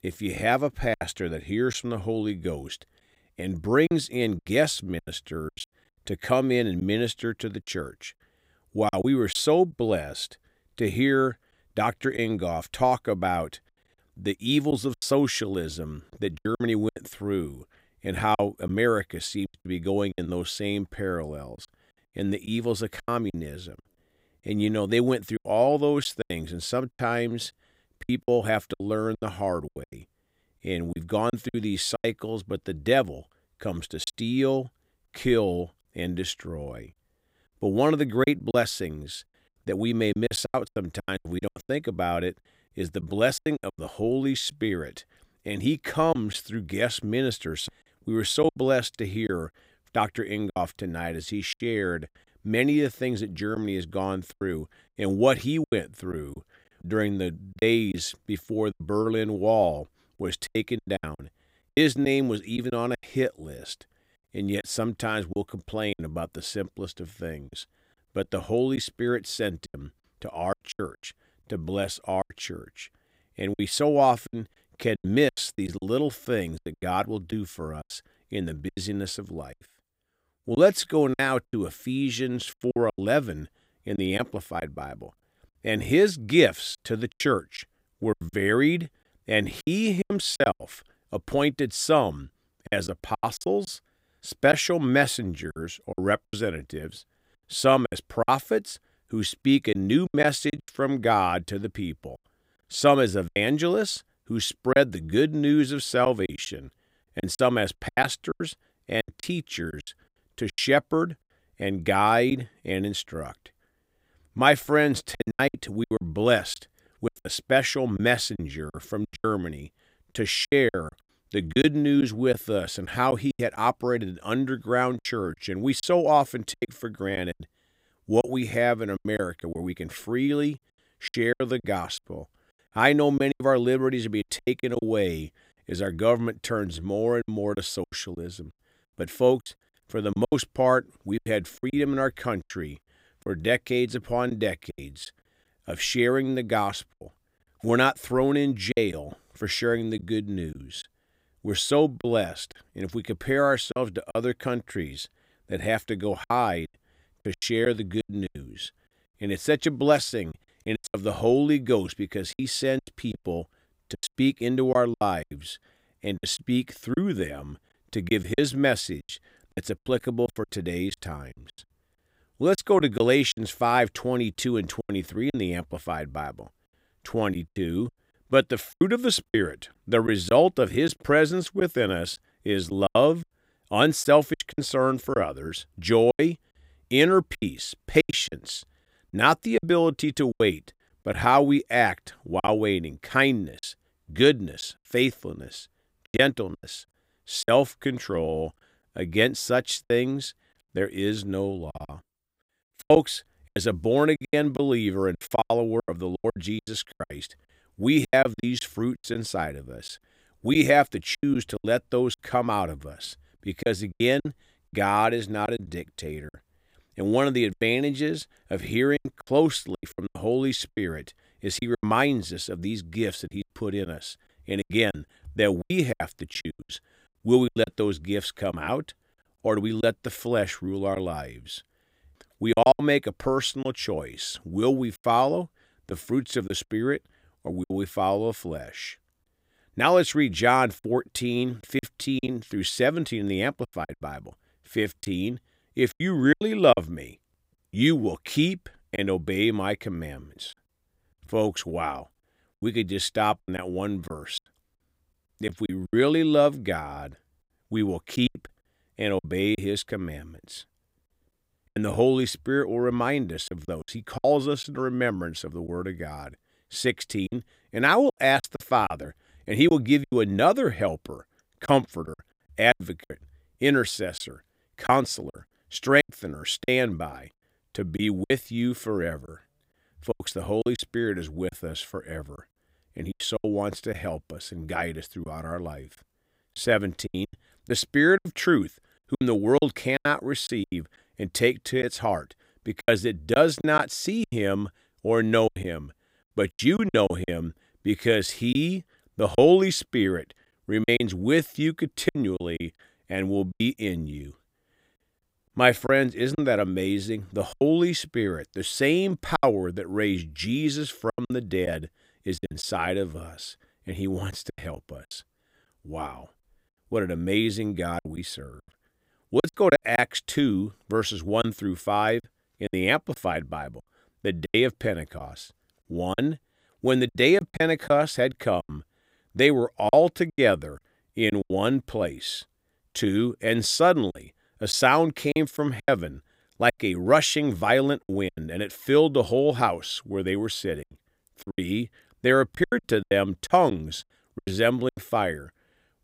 if you have a pastor that hears from the Holy Ghost and brings in guest ministers to come in and minister to the church. Wow, we were so blessed to hear Dr. Ingoff talk about the evils of socialism that Germany went through and how America seems to be going in those same parallels and the evils of communism. And you know, they went through all those things, and sometimes people have to learn the hard way. And we've gone through these cycles, but the devil comes to steal, kill, and destroy. But one of the great blessings that we may miss out sometimes if we don't think about it is the blessing of the Holy Spirit. And he comes through guest ministers. We were so blessed to hear Dr. Ingolf tonight as he shared many of the things that Germany has gone through and what he went through during the days before the Berlin Wall was taken down. His name was even on a hit list. And yet, sometimes we'll complain about the simplest of things. But the Holy Spirit sent him to our church to bless our church, and we so often can miss these little things that God will do for us in the busyness of life. Well, let's go now to Ephesians four eleven in the Amplified Bible, and His gifts to the church were varied, and He Himself appointed some as apostles. Special messengers or representatives, some as prophets who speak a new message from God to the people, some as evangelists who spread the good news of salvation, and some as pastors and teachers to shepherd and guide and instruct. My friends, tonight we were blessed with a special messenger from Germany to share. The good news with us and how he had operated an underground church. And we so often take for granted what we have in America where we can freely share the gospel. I know many of our liberties are being taken away as our government turns more and more to socialism. But folks, for the most part, we've had freedom in our country for decades upon decades of sharing the gospel. We're not thrown in jail for sharing the good news. We're so blessed. And if we compare ourselves to other countries that have to go hide to share the good news, and it's such a blessing, and it's of the Holy Ghost because he sends people to speak into our lives and to speak through them to give his message that's applicable for today's times. Well, let's go to Galatians 5:22 and 23 in the Amplified Bible. 22 But the fruit of the Spirit, the result of His presence within us, is love, unselfish concern for others, joy, inner peace, patience, not the ability to wait, but how we act while waiting, kindness, goodness, faithfulness, gentleness, self control. Against such things, there is no law. Folks, as a born again believer and follower of the Lord Jesus Christ, we have these fruits inside of us. We have to choose to let those come out of us. Because again, God is not a dictator. And one of the advantages of hearing closely from the Holy Spirit is he reminds us of these gifts that he's put in us. And again, that we have to choose. Will we let those gifts come out or do we let the flesh rule our lives? We all make a personal choice. Will we follow the fruits of the spirit? Or will we follow a flesh? Now let's read John 14, 15 through 17 in the Amplified Bible. 15, if you really love me, you will keep and obey my commandments. Folks, wow. We could just stop on that one verse. If we really love God, we will keep and obey his commandments. And the Holy Spirit will remind us of those. He calls us in remembrance of the word of God. 16. And I will ask the Father, and he will give you another helper, comforter, advocate, intercessor, counselor, strengthener, standby, to be with you forever. Folks, the Holy Spirit is with us forever, and he so wants to help us and guide us throughout our life. 17. The Spirit of truth, whom the world cannot receive and take to its heart because it does not see him or know him. But you know him because he, the Holy Spirit, remains with you continually and will be in you. My friends, isn't that amazing? The Holy Spirit, the same power that raised Jesus from the dead, is inside of us and he wants to help us. Wow, what an amazing God we serve. Let's go to Acts 2, verses 1 through 5 in the Amplified Bible, the day of Pentecost. 1. When the day of Pentecost had come, they were all together in one place. 2. And suddenly a sound came from heaven like a rushing violent wind, and it filled the whole house where they were sitting. 3. There appeared to them tongues resembling fire,